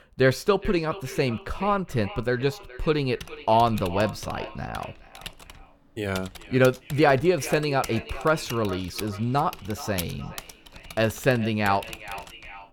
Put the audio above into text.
they're still putting out the same content but they're just putting it on the website now yeah you know the idea of sending out a press release is not the same as sending out